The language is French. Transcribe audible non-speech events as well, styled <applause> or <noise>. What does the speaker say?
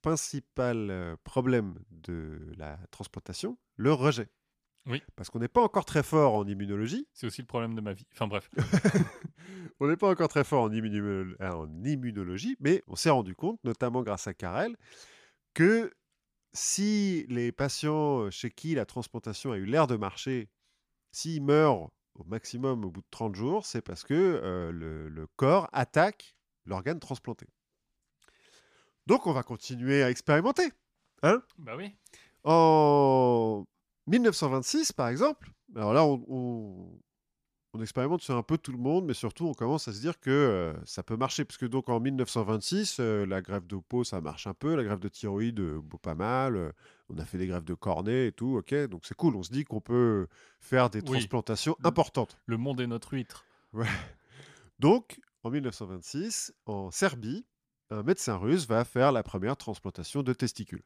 principaux problèmes de la transplantation, le rejet. Oui. Parce qu'on n'est pas encore très fort en immunologie. C'est aussi le problème de ma vie. Enfin bref. <laughs> on n'est pas encore très fort en immunologie, mais on s'est rendu compte, notamment grâce à Carel, que si les patients chez qui la transplantation a eu l'air de marcher, s'ils meurent au maximum au bout de 30 jours, c'est parce que euh, le, le corps attaque l'organe transplanté. Donc on va continuer à expérimenter. Hein bah oui. En 1926, par exemple, alors là, on... on... On expérimente sur un peu tout le monde, mais surtout on commence à se dire que euh, ça peut marcher. Parce que donc en 1926, euh, la grève de peau ça marche un peu, la grève de thyroïde euh, pas mal, euh, on a fait des grèves de cornée et tout, ok. Donc c'est cool, on se dit qu'on peut faire des transplantations oui. le, importantes. Le monde est notre huître. Ouais. Donc en 1926, en Serbie, un médecin russe va faire la première transplantation de